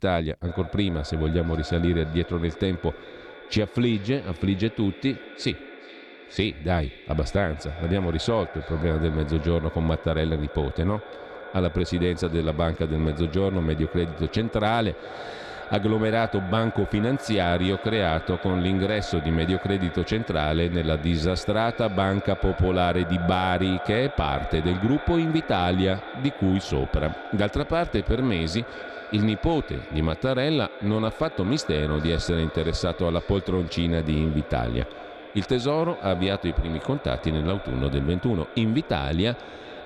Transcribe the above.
ancora prima, se vogliamo risalire dietro nel tempo, ci affligge, affligge tutti, sì. Sì, dai, abbastanza, l'abbiamo risolto il problema del Mezzogiorno con Mattarella, nipote, no? Alla presidenza della Banca del Mezzogiorno, Mediocredito Centrale, agglomerato banco finanziario creato con l'ingresso di Mediocredito Centrale nella disastrata Banca Popolare di Bari, che è parte del gruppo Invitalia, di cui sopra. D'altra parte, per mesi, il nipote di Mattarella non ha fatto mistero di essere interessato alla poltroncina di Invitalia. Il tesoro ha avviato i primi contatti nell'autunno del 21. In Vitalia,